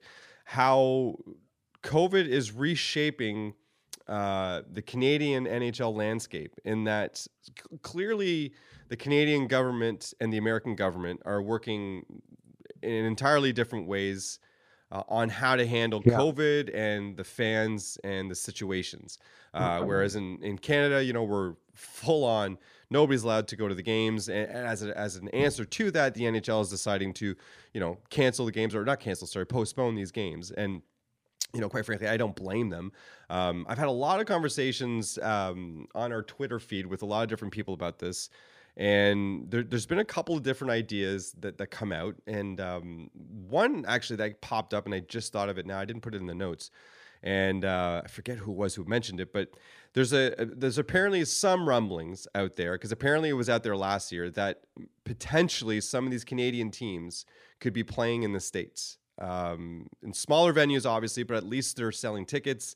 how Covid is reshaping uh, the Canadian NHL landscape in that c- clearly the Canadian government and the American government are working in entirely different ways uh, on how to handle yeah. Covid and the fans and the situations. Uh, Whereas in in Canada, you know, we're full on nobody's allowed to go to the games. And as a, as an answer to that, the NHL is deciding to you know cancel the games or not cancel sorry postpone these games and. You know, quite frankly, I don't blame them. Um, I've had a lot of conversations um, on our Twitter feed with a lot of different people about this, and there, there's been a couple of different ideas that that come out. And um, one actually that popped up, and I just thought of it now. I didn't put it in the notes, and uh, I forget who it was who mentioned it. But there's a, a there's apparently some rumblings out there because apparently it was out there last year that potentially some of these Canadian teams could be playing in the states um in smaller venues obviously but at least they're selling tickets